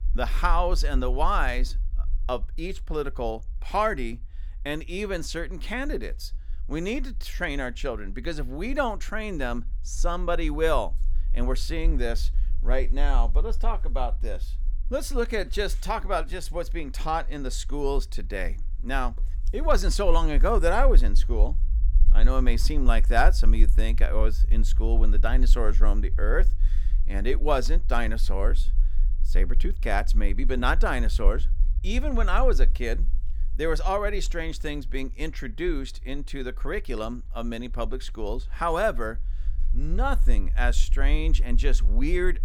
the hows and the whys of each political party and even certain candidates we need to train our children because if we don't train them somebody will and we're seeing this right now but let's talk about this let's look at just talk about just what's being taught in the schools today. now it wasn't so long ago that i was in school i know it may seem like that some of you think i was in school when the dinosaurs roamed the earth and it wasn't dinosaurs saber toothed cats maybe but not dinosaurs even when i was a kid. There was already strange things being introduced into the curriculum of many public schools. However, nothing as strange and just weird